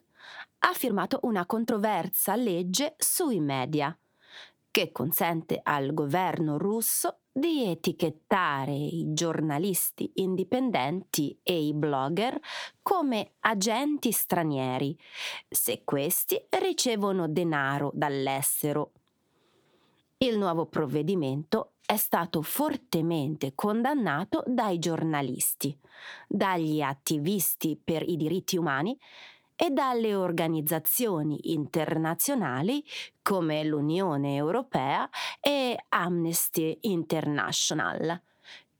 ha firmato una controversa legge sui media che consente al governo russo di etichettare i giornalisti indipendenti e i blogger come agenti stranieri se questi ricevono denaro dall'estero. Il nuovo provvedimento è stato fortemente condannato dai giornalisti, dagli attivisti per i diritti umani, e dalle organizzazioni internazionali come l'Unione Europea e Amnesty International,